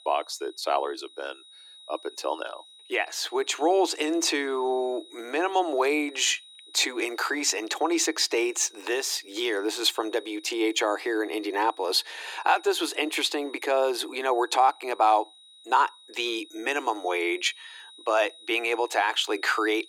box that salaries have been up until now. Yes, which rolls into minimum wage to increase in twenty-six states this year. This is from WTHR here in Indianapolis. I thought this was interesting because, you know, we're talking about not the minimum wage, but being able to actually create